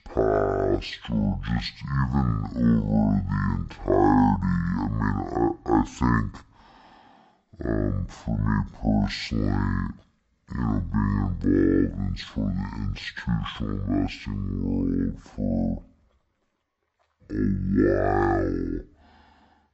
past, or just even over the entirety. I mean, I, I think um, for me personally, you know, being involved in sort of the institutional investing world for a while